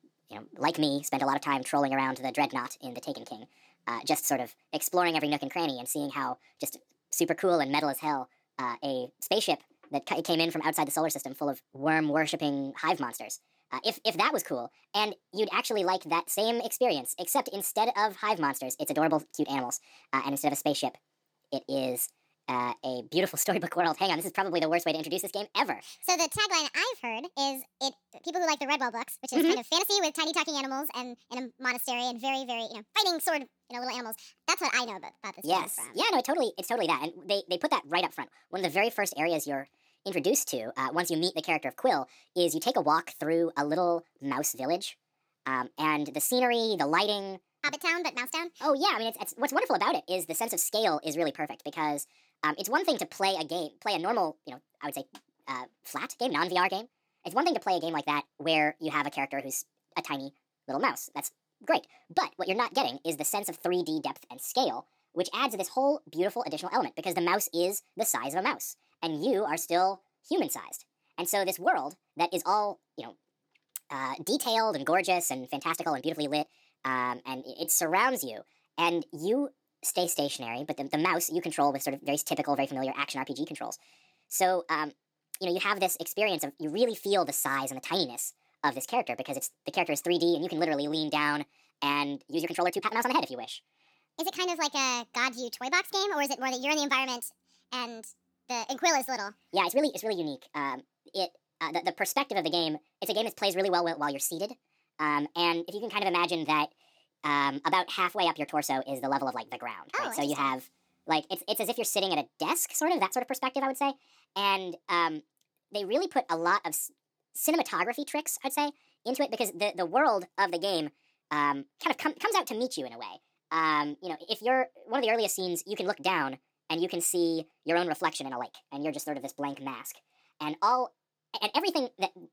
you know like me, spent a lot of time trolling around the dreadnought in the Taken King, uh, just sort of exploring every nook and cranny and seeing how just super cool and metal as hell uh, a spaceship that came in from outside the solar system, full of worm worshipping hive monsters. uh, If if that was cool and you'd actually like that same experience except instead of hive monsters it's adorable cute animals uh, and instead of a spaceship it is uh, a beautiful storybook world hang on this is probably the worst way to introduce this game ever so the tagline i've heard is it people who like the Redwell books which is mm-hmm. kind of fantasy with tiny talking animals and in a monastery and very very you know fighting sword you know little animals that's what I know about this this. Yes, from. yeah, no, it totally, it's totally that, and they, they put that right up front. One of the very first areas you're introduced to uh, once you meet the character of Quill is you take a walk through a little mouse village, um, and the scenery, the lighting, Hobbit Town, but Mouse Town. Oh yeah, I mean, it's it's what's wonderful about it is the sense of scale is really perfect because um, it's one thing to play a game, play a normal, you know. I would say uh flat game non v r game. It's one thing to play a game like that where you have a character who's a tiny little mouse. That's great, but what you're not getting is the sense of three d depth and scale, which adds this whole beautiful additional element because the mouse is the size of a mouse, and you are still human sized, and so this world that is all you know. Uh, detailed and gorgeous and fantastical and beautifully lit, um, and it surrounds you. And you stay stationary, but the, the mouse you control with sort of very typical, very familiar action RPG controls. So, um, you know, you have this experience of you really feel the size and the tininess of this character because it's the character is 3D and you can literally lean down. And use your controller to pat the mouse on the head if you wish. Is it kind of like a God View toy box game, or is it more that you're in the environment and the and Quill is little? Yeah, it's really it's really unique. Um, it uh, the the perspective of the game. It's a game that plays really well while you're seated. Um, and if you can kind of imagine that um, about halfway up your torso is the level of like the ground. Oh, right? so you have. Like it's it's as if you're sitting at a desk, sort of that sort of perspective, I would say, and um, they really put a lot of c- cinematography tricks, I'd say, into it because the the world of the game um, kind of com- comes out to meet you in a way. Um, you know, if you're one of the earliest scenes, you can look down and you can see your own reflection in a lake, and you're just sort of this blank mask, and all. And everything that